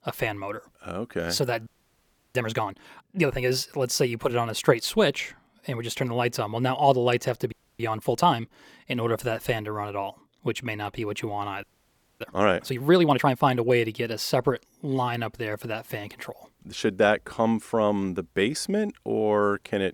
a fan motor. Okay. So that dimmer's gone. The other thing is, let's say you put it on a straight switch and we just turn the lights on. Well, now all the lights have to be on full time in order for that fan to run at all, which may not be what you want either. All right. So you really want to try and find a way to get a separate line up there for that fan control. Should that come from the basement or can